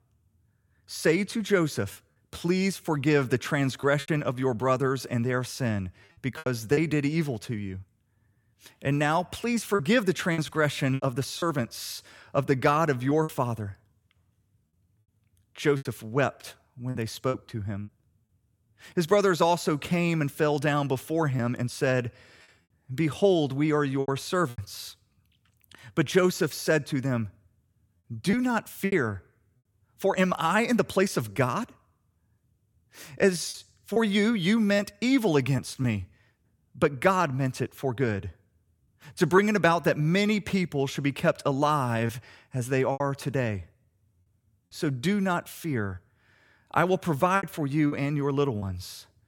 Say to Joseph, Please forgive the transgression of your brothers and their sin because they did evil to you. And now, please forgive the transgression of the servants of the God of your father. Joseph wept when they spoke to him. His brothers also came and fell down before him and said, Behold, we are your servants. But Joseph said to them, Do not fear, for am I in the place of God? As for you, you meant evil against me, but God meant it for good. To bring it about that many people should be kept alive as they are today. So do not fear. I will provide for you and your little ones.